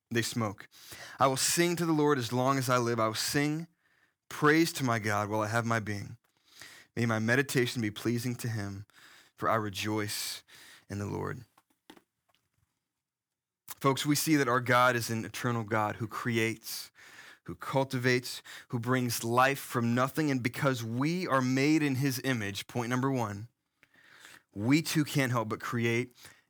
they smoke. I will sing to the Lord as long as I live. I will sing praise to my God while I have my being. May my meditation be pleasing to him, for I rejoice in the Lord. Folks, we see that our God is an eternal God who creates. Who cultivates, who brings life from nothing. And because we are made in his image, point number one, we too can't help but create